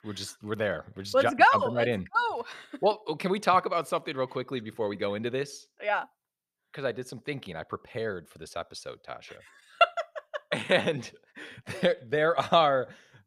we're just we're there. We're just Let's jo- go. Right Let's in. go. well, can we talk about something real quickly before we go into this? Yeah. Cuz I did some thinking. I prepared for this episode, Tasha. and there, there are